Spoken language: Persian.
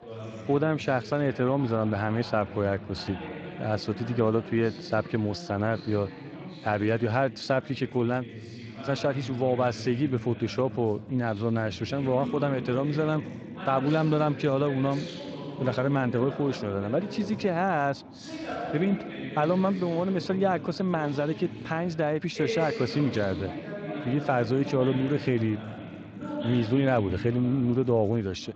خودم شخصا اعترام میذارم به همه سبک و که حالا توی سبک مستند یا طبیعت یا هر سبکی که کلا اصلا شاید هیچ وابستگی به فتوشاپ و این ابزار نداشته واقعا خودم اعتراض میذارم قبولم دارم که حالا اونام بالاخره منطقه خودشون رو دارن ولی چیزی که هست ببین الان من به عنوان مثال یه عکاس منظره که 5 دهه پیش داشته عکاسی می‌کرده توی یه فضایی که حالا نور خیلی میزونی نبوده خیلی نور داغونی داشته